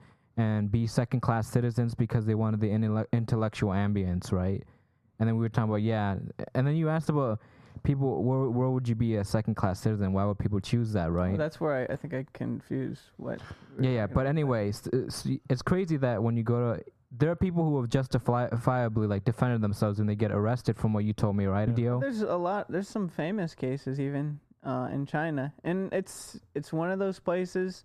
and be second-class citizens because they wanted the intellectual ambience right and then we were talking about yeah and then you asked about people where where would you be a second-class citizen why would people choose that right well, that's where I, I think i confuse what yeah yeah but about. anyways it's, it's, it's crazy that when you go to there are people who have justifiably like defended themselves and they get arrested from what you told me right deal yeah. well, there's a lot there's some famous cases even uh in china and it's it's one of those places